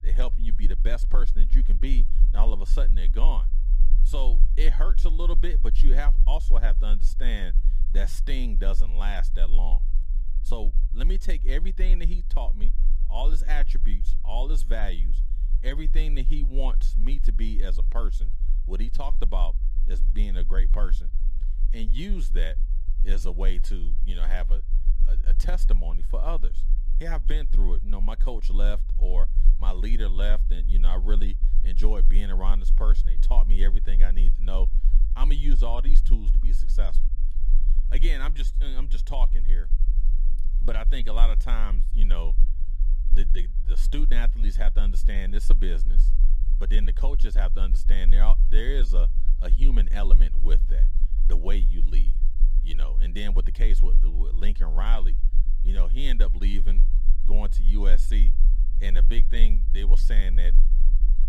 they helping you be the best person that you can be and all of a sudden they're gone so it hurts a little bit but you have also have to understand that sting doesn't last that long so let me take everything that he taught me all his attributes all his values everything that he wants me to be as a person what he talked about as being a great person and use that as a way to, you know, have a, a a testimony for others. Hey, I've been through it. You know, my coach left or my leader left and, you know, I really enjoy being around this person. They taught me everything I need to know. I'ma use all these tools to be successful. Again, I'm just I'm just talking here, but I think a lot of times, you know, the the the student athletes have to understand it's a business. But then the coaches have to understand there there is a, a human element with that the way you leave you know and then with the case with, with Lincoln Riley you know he ended up leaving going to USC and the big thing they were saying that